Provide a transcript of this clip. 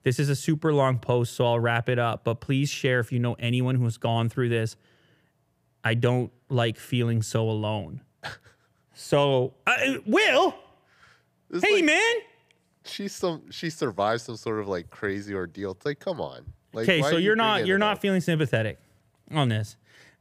This is a super long post, so I'll wrap it up. But please share if you know anyone who's gone through this. I don't. Like feeling so alone. So, uh, Will, hey man, she's some she survived some sort of like crazy ordeal. Like, come on. Okay, so you're not you're not feeling sympathetic on this.